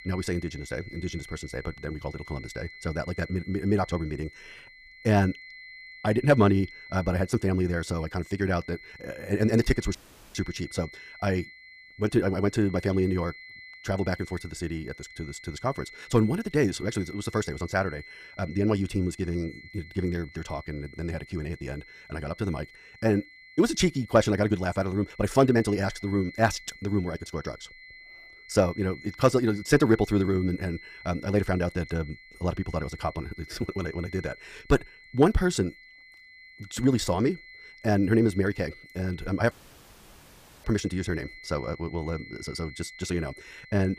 now we say Indigenous Day Indigenous persons day but then we called it a Columbus Day so that like that mid, mid, mid-october meeting and I didn't have money uh, but I had some family there so I kind of figured out that uh, and and the tickets were super cheap so I went to I went to my family in New York traveled back and forth to the city at this to this to this conference so in one of the days actually it was the first day it was on Saturday. Um, the NYU team was giving you know, giving their their talk, and then they had a Q and A at the end. And I got up to the mic, and it was a cheeky question. I got a good laugh out of the room, but I fundamentally asked the room asked the room where I could score drugs. So you know, it caused you know it sent a ripple through the room, and and um, I later found out that um, a lot of people thought I was a cop on, when I, when I did that. But one person really saw me and her name is Mary Kay and um, I have permission to use her name so uh, we'll, we'll um, so, so just just so you know and